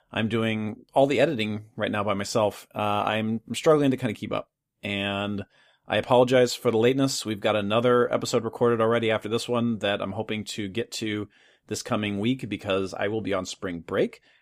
I'm doing all the editing right now by myself, uh, I'm struggling to kind of keep up. And I apologize for the lateness. We've got another episode recorded already after this one that I'm hoping to get to. This coming week, because I will be on spring break.